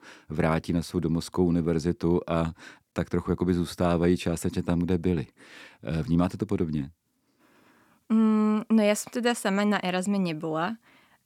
vrátí na svou domovskou univerzitu a tak trochu jakoby, zůstávají částečně tam, kde byli. Vnímáte to podobně? Mm, no, já som teda sama na Erasmě nebyla,